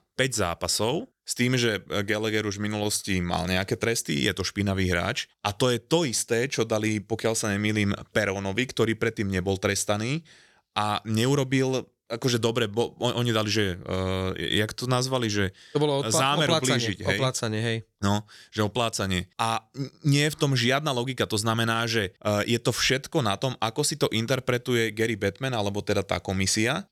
5 zápasov s tým, že Gallagher už v minulosti mal nejaké tresty, je to špinavý hráč a to je to isté, čo dali, pokiaľ sa nemýlim, Peronovi, ktorý predtým nebol trestaný a neurobil, akože dobre, bo, oni dali, že, uh, jak to nazvali, že odplá- zámer blížiť. Oplácanie, hej. hej. No, že oplácanie. A nie je v tom žiadna logika. To znamená, že je to všetko na tom, ako si to interpretuje Gary Batman, alebo teda tá komisia.